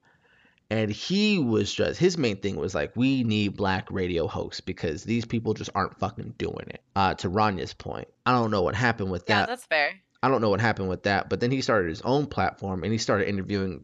And he was just his main thing was like we need black radio hosts because these people just aren't fucking doing it. Uh, to Rania's point, I don't know what happened with that. Yeah, that's fair. I don't know what happened with that. But then he started his own platform and he started interviewing